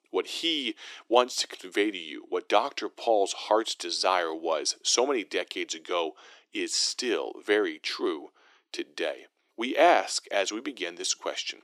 what he wants to convey to you what dr paul's heart's desire was so many decades ago is still very true today we ask as we begin this question